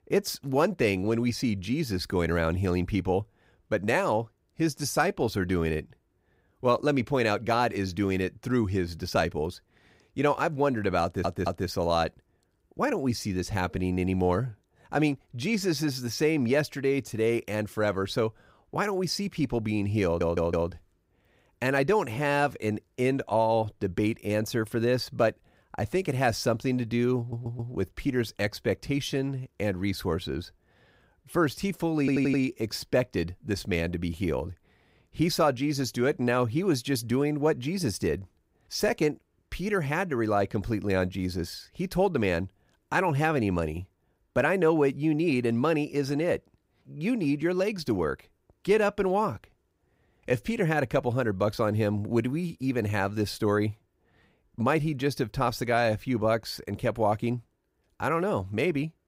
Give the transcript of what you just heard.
It's one thing when we see Jesus going around healing people, but now his disciples are doing it. Well, let me point out, God is doing it through his disciples. You know, I've wondered about this a lot. Why don't we see this happening anymore? I mean, Jesus is the same yesterday, today, and forever, so why don't we see people being healed? And I don't have an end all debate answer for this, but I think it has something to do with Peter's expectation and resources. First, he fully expected this man to be healed. He saw Jesus do it, and now he was just doing what Jesus did. Second, Peter had to rely completely on Jesus. He told the man, I don't have any money, but I know what you need, and money isn't it. You need your legs to work. Get up and walk. If Peter had a couple hundred bucks on him, would we even have this story? Might he just have tossed the guy a few bucks and kept walking? I don't know, maybe.